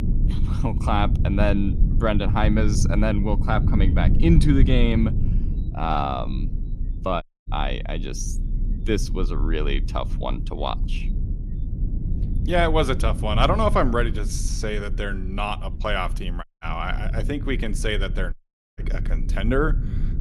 will clapp and then brendan Heimes and then will clapp coming back into the game um but i i just this was a really tough one to watch yeah it was a tough one i don't know if i'm ready to say that they're not a playoff team right now i i think we can say that they're like a contender